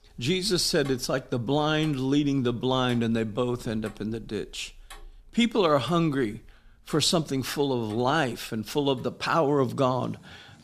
Jesus said, It's like the blind leading the blind, and they both end up in the ditch. People are hungry for something full of life and full of the power of God.